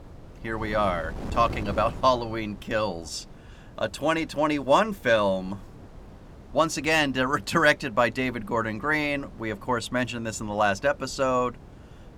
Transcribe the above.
here we are talking about Halloween Kills, a 2021 film. Once again, directed by David Gordon Green. We, of course, mentioned this in the last episode,